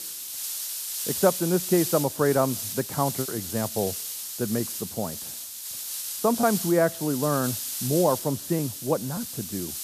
except in this case i'm afraid i'm the counterexample that makes the point sometimes we actually learn more from seeing what not to do